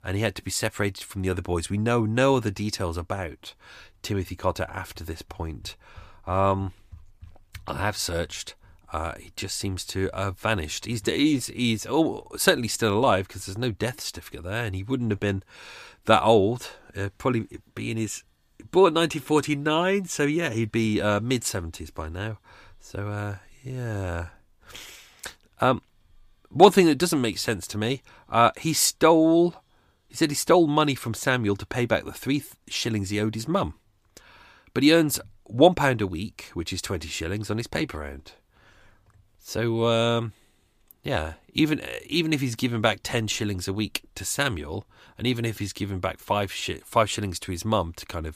and he had to be separated from the other boys. We know no other details about Timothy Cotter after this point. Um, I have searched. Uh, he just seems to have vanished. He's he's he's oh, certainly still alive because there's no death certificate there, and he wouldn't have been that old. It'd probably be in his born 1949, so yeah, he'd be uh, mid 70s by now. So uh, yeah, um, one thing that doesn't make sense to me. Uh, he stole. He said he stole money from Samuel to pay back the three shillings he owed his mum, but he earns one pound a week, which is twenty shillings, on his paper round. So um, yeah, even even if he's given back ten shillings a week to Samuel, and even if he's giving back five sh- five shillings to his mum to kind of